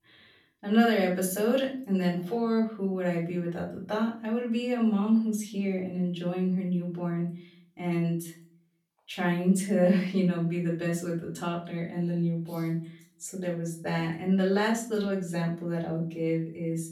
another episode. And then four, who would I be without the thought? I would be a mom who's here and enjoying her newborn and trying to, you know, be the best with the toddler and the newborn. So there was that. And the last little example that I'll give is